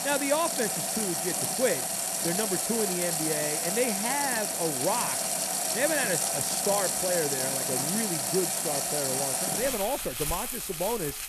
Now the offense is too legit to quit. They're number two in the NBA, and they have a rock. They haven't had a, a star player there like a really good star player in a long time. But they have an all-star. Demontis Sabonis